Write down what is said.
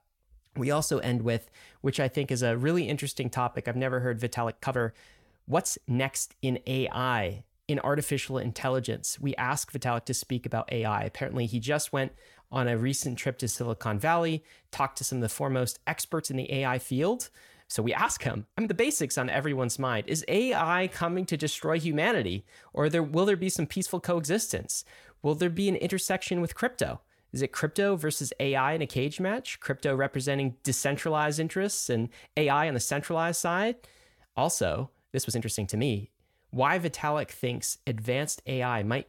we also end with which i think is a really interesting topic i've never heard vitalik cover what's next in ai in artificial intelligence. We ask Vitalik to speak about AI. Apparently, he just went on a recent trip to Silicon Valley, talked to some of the foremost experts in the AI field. So we asked him, I mean the basics on everyone's mind, is AI coming to destroy humanity or there, will there be some peaceful coexistence? Will there be an intersection with crypto? Is it crypto versus AI in a cage match, crypto representing decentralized interests and AI on the centralized side? Also, this was interesting to me, why Vitalik thinks advanced AI might